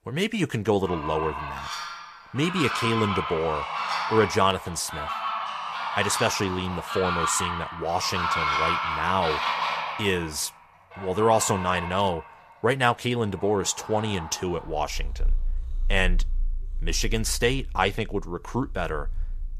Or maybe you can go a little lower than that, maybe a Kalen DeBoer or a Jonathan Smith. I'd especially lean the former, seeing that Washington right now is, well, they're also nine and zero right now. de DeBoer is twenty and two at Washington, and Michigan State I think would recruit better